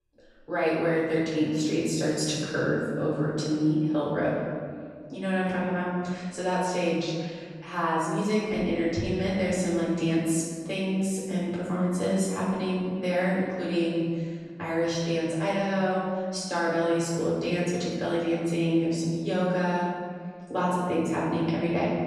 right where Thirteenth Street starts to curve over to Meet Hill Road. You know what I'm talking about? So that stage has music and entertainment. There's some like dance things and performances happening there, including Irish Dance Idaho, Starbelly School of Dance, which is belly dancing, there's some yoga. Lots of things happening every day,